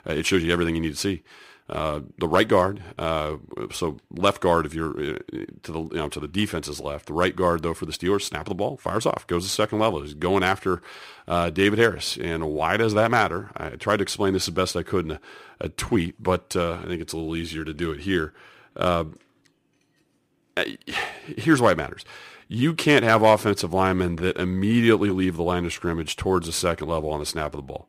Uh, it shows you everything you need to see. Uh, the right guard, uh, so left guard, if you're uh, to the you know, to the defense's left. The right guard, though, for the Steelers, snap of the ball, fires off, goes the second level, He's going after uh, David Harris. And why does that matter? I tried to explain this as best I could in a, a tweet, but uh, I think it's a little easier to do it here. Uh, here's why it matters. You can't have offensive linemen that immediately leave the line of scrimmage towards the second level on the snap of the ball.